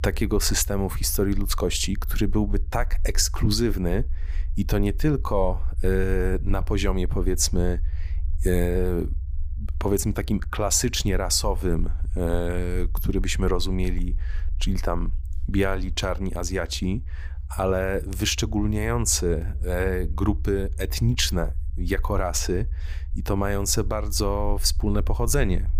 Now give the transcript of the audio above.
takiego systemu w historii ludzkości, który byłby tak ekskluzywny i to nie tylko na poziomie, powiedzmy, powiedzmy takim klasycznie rasowym, który byśmy rozumieli, czyli tam biali, czarni Azjaci, ale wyszczególniający grupy etniczne jako rasy i to mające bardzo wspólne pochodzenie,